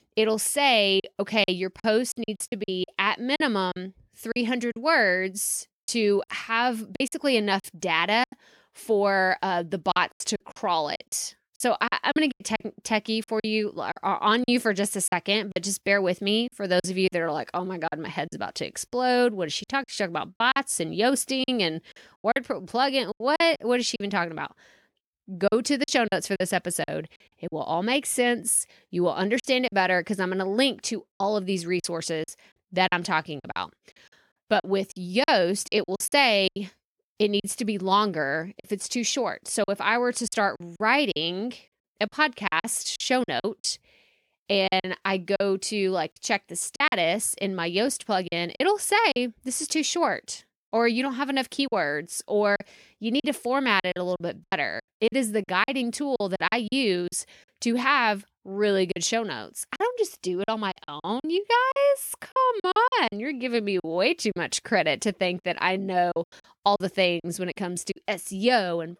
It'll say, okay, your post needs to be at minimum 300 words to have basically enough data for uh, the bots to crawl it. So I, I'm going to get tech, techie for you, or, or on you for just a second, but just bear with me. For those of you that are like, "Oh my god, my head's about to explode," what is she talking? She's talking about? Bots and yoasting and word plugin? What? What is she even talking about? Go to the show notes for this episode. It will all make sense. You will understand it better because I'm going to link to all of these resources that I'm talking about. But with Yoast, it will say. It needs to be longer if it's too short. So, if I were to start writing a podcast show note and I go to like check the status in my Yoast plugin, it'll say this is too short or you don't have enough keywords or you need to format it a little bit better. It is the guiding tool that I use to have really good show notes. I don't just do it on my own, you guys. Come on. You're giving me way too much credit to think that I know all the things when it comes to SEO and